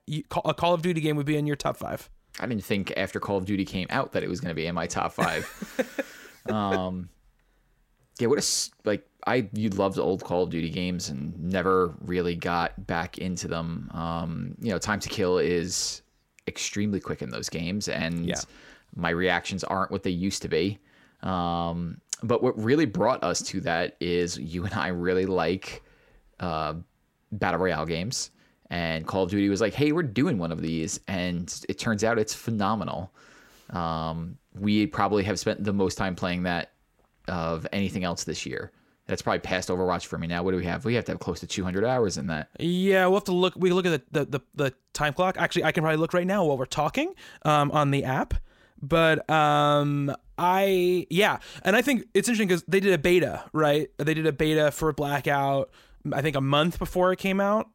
you, a Call of Duty game would be in your top five? I didn't think after Call of Duty came out that it was going to be in my top five. Yeah. um, yeah, what a, like I you loved old Call of Duty games and never really got back into them. Um, you know, Time to Kill is extremely quick in those games, and yeah. my reactions aren't what they used to be. Um, but what really brought us to that is you and I really like uh, battle royale games, and Call of Duty was like, "Hey, we're doing one of these," and it turns out it's phenomenal. Um, we probably have spent the most time playing that of anything else this year. That's probably past Overwatch for me now. What do we have? We have to have close to 200 hours in that. Yeah, we'll have to look we look at the the the, the time clock. Actually, I can probably look right now while we're talking um on the app. But um I yeah, and I think it's interesting cuz they did a beta, right? They did a beta for Blackout I think a month before it came out.